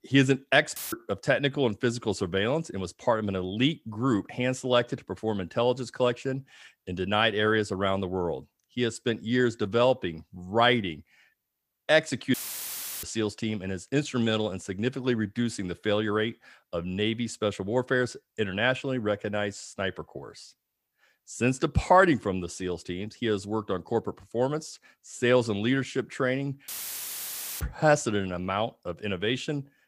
he is an expert of technical and physical surveillance and was part of an elite group hand selected to perform intelligence collection in denied areas around the world. He has spent years developing, writing, executing the SEALs team and is instrumental in significantly reducing the failure rate of Navy Special Warfare's internationally recognized sniper course. Since departing from the SEALs teams, he has worked on corporate performance, sales, and leadership training, unprecedented amount of innovation,